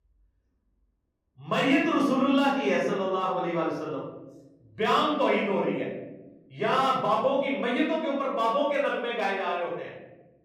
میت رسول اللہ کی ہے صلی اللہ علیہ وآلہ وسلم بیان توحید ہو رہی ہے یا بابوں کی میتوں کے اوپر بابوں کے نغمے گائے جا رہے ہوتے ہیں